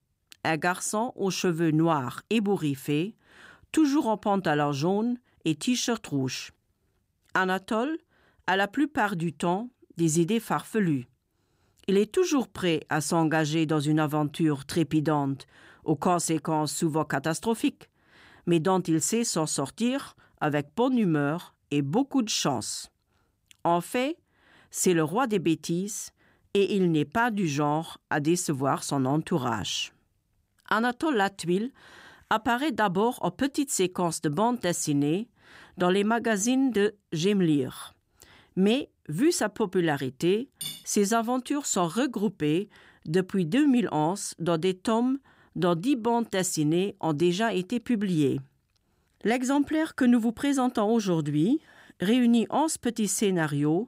un garçon aux cheveux noirs ébouriffés, toujours en pantalon jaune et T-shirt rouge. Anatole a la plupart du temps des idées farfelues. Il est toujours prêt à s'engager dans une aventure trépidante, aux conséquences souvent catastrophiques, mais dont il sait s'en sortir avec bonne humeur et beaucoup de chance. En fait, c'est le roi des bêtises et il n'est pas du genre à décevoir son entourage. Anatole Latuille apparaît d'abord en petites séquences de bandes dessinées dans les magazines de Gemlir. Mais, vu sa popularité, ses aventures sont regroupées depuis 2011 dans des tomes dont dix bandes dessinées ont déjà été publiées. L'exemplaire que nous vous présentons aujourd'hui réunit onze petits scénarios.